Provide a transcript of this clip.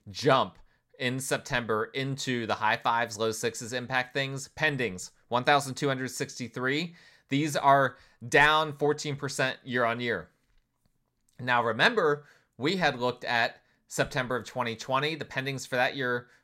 jump in September into the high fives, low sixes impact things? Pendings, 1,263. These are down 14% year on year. Now, remember, we had looked at September of 2020. The pendings for that year